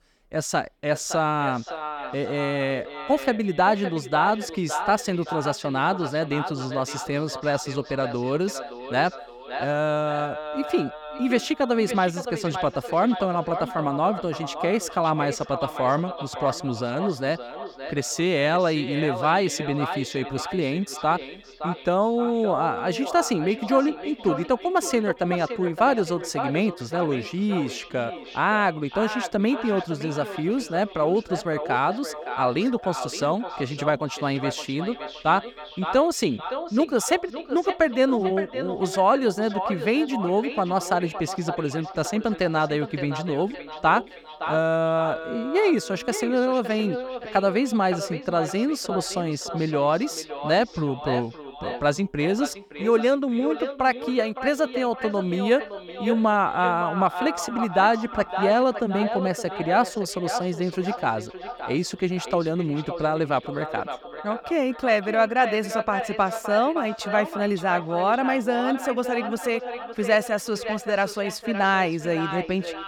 essa, essa é, é, confiabilidade dos dados que está sendo transacionados né dentro dos nossos sistemas para essas operadoras né uh, enfim investir cada vez mais nessa questão de plataforma então é uma plataforma nova então a gente quer escalar mais essa plataforma nos próximos anos né crescer ela e, e levar esse benefício aí para os clientes tá? Então a, a gente tá assim, meio que de olho em, em tudo. Então, como a Senior também atua em vários outros segmentos, né, logística, agro, então a gente também tem outros desafios, né, para outros mercados, além do construção, que a gente vai continuar investindo, tá? Então, assim, nunca, sempre nunca perdendo o, o, os olhos, né, do que vem de novo com a nossa área de pesquisa, por exemplo, que tá sempre antenada aí o que vem de novo, tá? Uh, e é isso, acho que a Senior ela vem cada vez mais, assim, trazendo soluções melhores, né, para o para as empresas e olhando muito para que a empresa tenha autonomia e uma, a, uma flexibilidade para que ela também comece a criar suas soluções dentro de casa é isso que a gente está olhando muito para levar para o mercado ok Kleber eu agradeço a sua participação a gente vai finalizar agora mas antes eu gostaria que você fizesse as suas considerações finais aí de repente